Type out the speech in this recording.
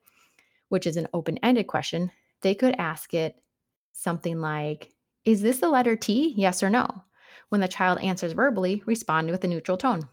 which is an open-ended question, they could ask it something like. Is this the letter T yes or no when the child answers verbally respond with a neutral tone